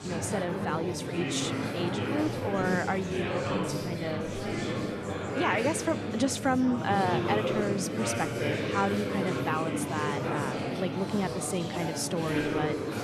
you know set of values for each age group or are you looking to kind of yeah i guess from just from uh editor's perspective how do you kind of balance that um like looking at the same kind of story but